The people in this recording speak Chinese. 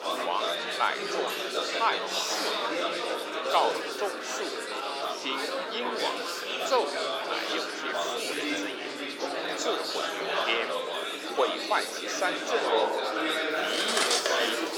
武王乃作太誓，告与众庶。今殷王纣乃用其妇人之言，自毁于天，毁坏其三正，离异其